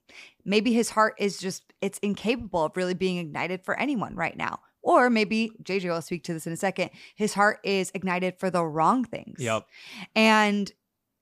maybe his heart is just it's incapable of really being ignited for anyone right now or maybe jj will speak to this in a second his heart is ignited for the wrong things yep and